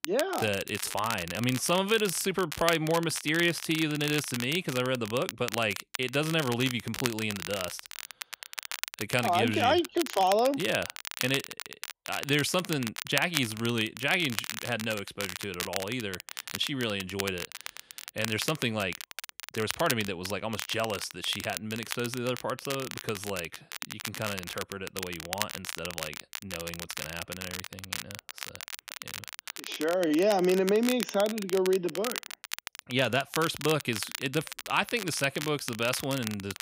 Yeah. That it's fine. I mean, some of it is super probably more mysterious to you than it is to me, because I read the book, but, like, it doesn't ever leave you completely in the dust. It kind of oh, gives I, you... I could follow. Yeah, and it... it uh, there's something Jackie's really Jackie had no exposure to it at all either and she really enjoyed it and there's something like there was part of me that was like almost jealous that she hadn't been exposed to the other parts of it because like you can kind of interpret it the way you want instead of like knowing what's going to happen and everything you know so anyway sure yeah i mean it made me excited to go read the book yeah, that first book is. It, the, I think the second book is the best one, and the,